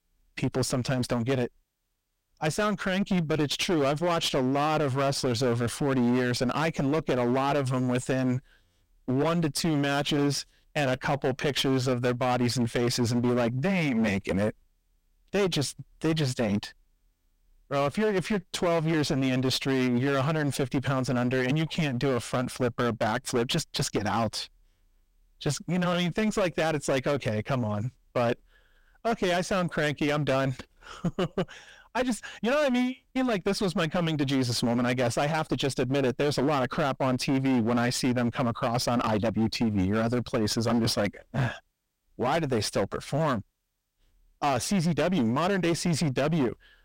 people sometimes don't get it I sound cranky, but it's true. I've watched a lot of wrestlers over 40 years, and I can look at a lot of them within one to two matches and a couple pictures of their bodies and faces and be like, they ain't making it. They just, they just ain't. Bro, if you're if you're 12 years in the industry, you're 150 pounds and under, and you can't do a front flip or a back flip, just just get out. Just you know, I mean things like that, it's like, okay, come on. But okay, I sound cranky, I'm done. i just you know what i mean like this was my coming to jesus moment i guess i have to just admit it there's a lot of crap on tv when i see them come across on iwtv or other places i'm just like ah, why do they still perform uh czw modern day czw